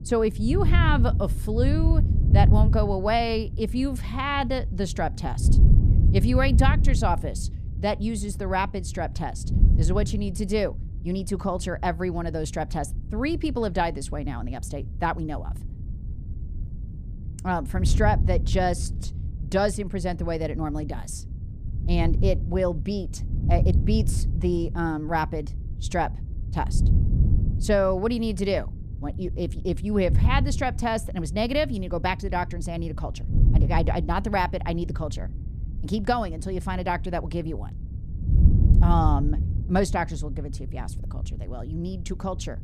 So if you have a flu that won't go away, if you've had the strep test, if you're a doctor's office that uses the rapid strep test, this is what you need to do. You need to culture every one of those strep tests. Three people have died this way now in the upstate that we know of um, from strep that just. Doesn't present the way that it normally does, and it will beat it beats the um, rapid strep test. So, what do you need to do? When you, if if you have had the strep test and it was negative, you need to go back to the doctor and say I need a culture, I, I, I not the rapid. I need the culture, and keep going until you find a doctor that will give you one. Um, most doctors will give it to you if you ask for the culture. They will. You need to culture.